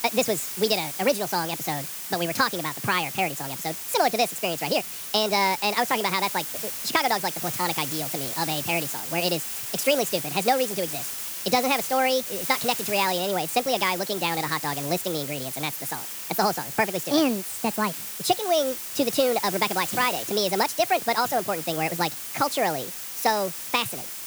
uh, this was we did a original song episode. But we were talking about the prior parody song episode, similar to this experience right here and uh, and I was talking about how that's like Chicago dogs like the platonic ideal to me of a parody song where it is extremely stupid, has no reason to exist, it doesn't have a story, it's not connected to reality in any way. It's simply a guy looking down at a hot dog and listing the ingredients, and that's the song that's the whole song It's perfectly stupid and that's life Chicken Wing. To the tune of Rebecca Black's "Friday," to me is a much different but also important thing. Where it was like culturally so fascinating,